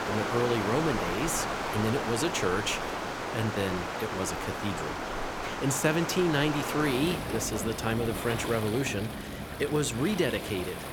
in the early Roman days, and then it was a church, and then it was a cathedral. In 1793, this is the time of the French Revolution, it was rededicated,